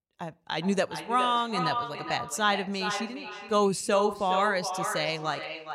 I, I knew that was wrong and that was like a bad side of me. She didn't go so far as to say like,